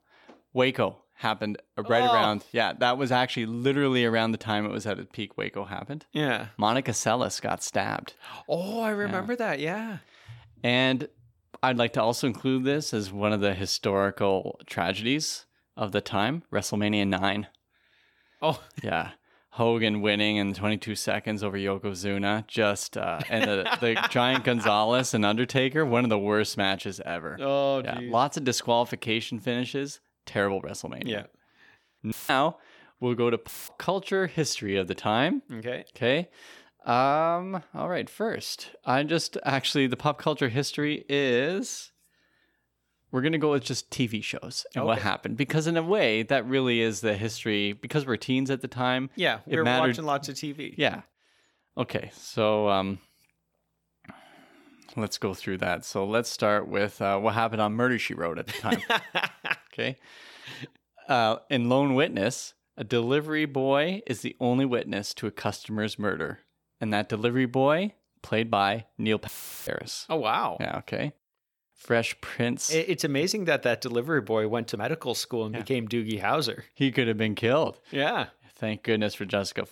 Waco. Happened right oh. around yeah. That was actually literally around the time it was at its peak. Waco happened. Yeah. Monica Celis got stabbed. Oh, I remember yeah. that. Yeah. And I'd like to also include this as one of the historical tragedies of the time: WrestleMania Nine. Oh yeah, Hogan winning in 22 seconds over Yokozuna. Just uh, and the, the Giant Gonzalez and Undertaker. One of the worst matches ever. Oh, yeah. geez. Lots of disqualification finishes. Terrible WrestleMania. Yeah. Now we'll go to pop culture history of the time. Okay. Okay. Um, All right. First, I'm just actually the pop culture history is. We're gonna go with just TV shows and okay. what happened because, in a way, that really is the history. Because we're teens at the time. Yeah, we're watching lots of TV. Yeah. Okay. So um let's go through that. So let's start with uh, what happened on Murder She Wrote at the time. okay uh, in lone witness a delivery boy is the only witness to a customer's murder and that delivery boy played by neil patrick harris oh wow yeah okay fresh prince it's amazing that that delivery boy went to medical school and yeah. became doogie howser he could have been killed yeah thank goodness for jessica